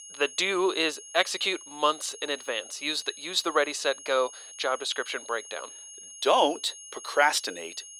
the do is execute months in advance use the use the ready set go job description breakdown don't procrastinate